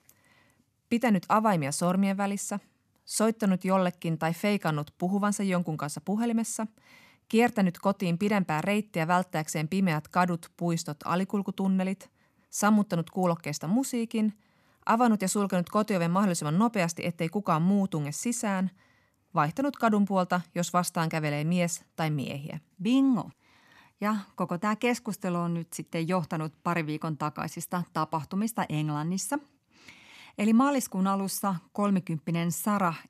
Pitänyt avaimia sormien välissä, soittanut jollekin tai feikannut puhuvansa jonkun kanssa puhelimessa, kiertänyt kotiin pidempää reittiä välttääkseen pimeät kadut, puistot, alikulkutunnelit, sammuttanut kuulokkeista musiikin, avannut ja sulkenut kotioven mahdollisimman nopeasti, ettei kukaan muutunge sisään vaihtanut kadun puolta, jos vastaan kävelee mies tai miehiä. Bingo. Ja koko tämä keskustelu on nyt sitten johtanut pari viikon takaisista tapahtumista Englannissa. Eli maaliskuun alussa kolmikymppinen Sarah